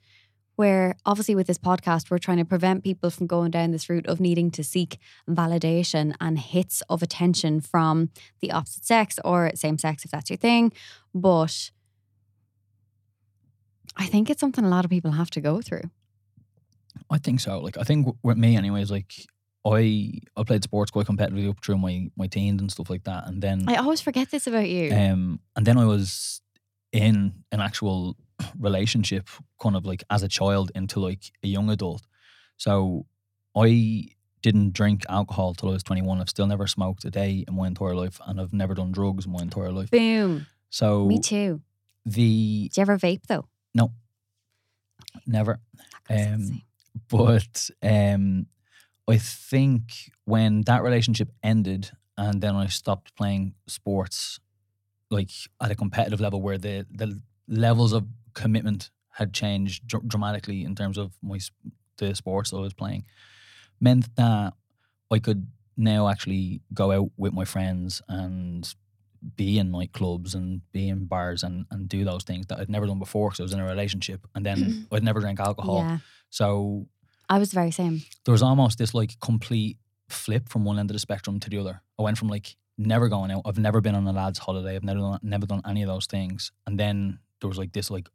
where obviously with this podcast we're trying to prevent people from going down this route of needing to seek validation and hits of attention from the opposite sex or same sex if that's your thing, but I think it's something a lot of people have to go through. I think so. Like I think with me, anyways, like. I, I played sports quite competitively up through my, my teens and stuff like that, and then I always forget this about you. Um, and then I was in an actual relationship, kind of like as a child into like a young adult. So I didn't drink alcohol till I was twenty one. I've still never smoked a day in my entire life, and I've never done drugs in my entire life. Boom. So me too. The. Do you ever vape though? No. Okay. Never. Um. But um. I think when that relationship ended, and then I stopped playing sports, like at a competitive level where the, the levels of commitment had changed dr- dramatically in terms of my the sports I was playing, meant that I could now actually go out with my friends and be in nightclubs and be in bars and, and do those things that I'd never done before because I was in a relationship and then I'd never drank alcohol. Yeah. So i was the very same there was almost this like complete flip from one end of the spectrum to the other i went from like never going out i've never been on a lads holiday i've never done, never done any of those things and then there was like this like